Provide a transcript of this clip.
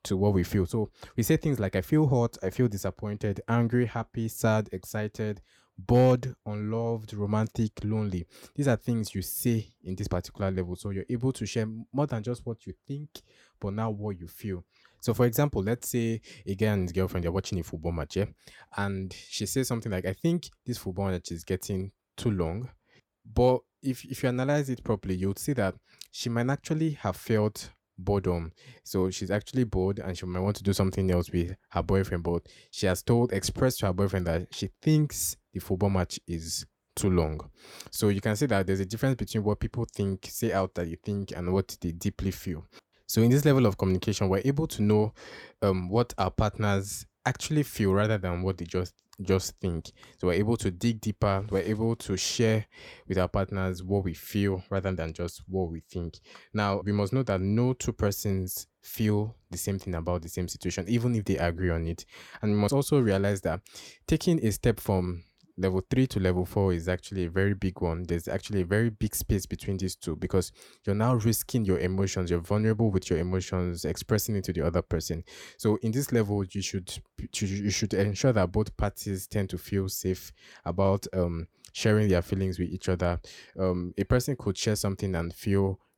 to what we feel. So, we say things like, I feel hot, I feel disappointed, angry, happy, sad, excited, bored, unloved, romantic, lonely. These are things you say in this particular level. So, you're able to share more than just what you think, but now what you feel. So, for example, let's say a guy and his girlfriend are watching a football match yeah? and she says something like, I think this football match is getting too long. But if, if you analyze it properly, you'll see that she might actually have felt boredom. So she's actually bored and she might want to do something else with her boyfriend. But she has told, expressed to her boyfriend that she thinks the football match is too long. So you can see that there's a difference between what people think, say out that you think and what they deeply feel. So in this level of communication, we're able to know um, what our partners actually feel, rather than what they just just think. So we're able to dig deeper. We're able to share with our partners what we feel, rather than just what we think. Now we must know that no two persons feel the same thing about the same situation, even if they agree on it. And we must also realize that taking a step from level three to level four is actually a very big one there's actually a very big space between these two because you're now risking your emotions you're vulnerable with your emotions expressing it to the other person so in this level you should you should ensure that both parties tend to feel safe about um sharing their feelings with each other um, a person could share something and feel